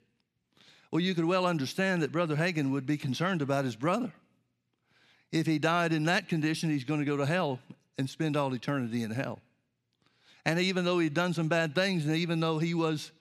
Well, you could well understand that Brother Hagin would be concerned about his brother. If he died in that condition, he's going to go to hell and spend all eternity in hell. And even though he'd done some bad things, and even though he was